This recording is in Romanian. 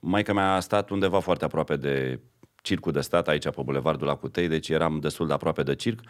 mai că a stat undeva foarte aproape de circul de stat aici pe Bulevardul Acutei, deci eram destul de aproape de circ.